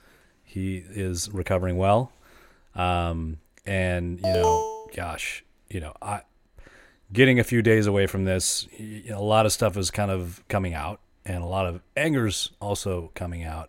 he is recovering well um, and you know gosh you know i getting a few days away from this you know, a lot of stuff is kind of coming out and a lot of anger's also coming